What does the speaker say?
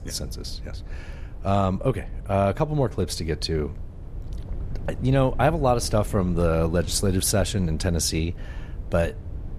the census. Yes. Um, okay. Uh, a couple more clips to get to. You know, I have a lot of stuff from the legislative session in Tennessee, but.